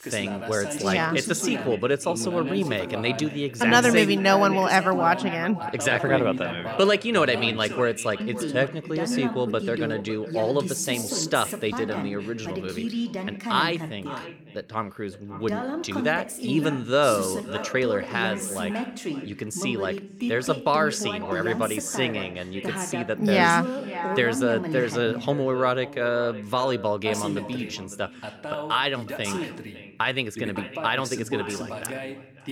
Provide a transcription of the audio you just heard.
thing where it's like, yeah. it's a sequel, but it's also a remake. And they do the exact Another same- Another movie no one will ever watch again. Exactly. I forgot about that movie. But like, you know what I mean? Like where it's like, it's technically a sequel, but they're going to do all of the same stuff they did in the original movie. And I think that Tom Cruise wouldn't do that, even though the trailer has like, you can see like, there's a bar scene where everybody's singing and you could see that there's- yeah there's a there's a homoerotic uh volleyball game on the beach and stuff but i don't think i think it's gonna be i don't think it's gonna be like that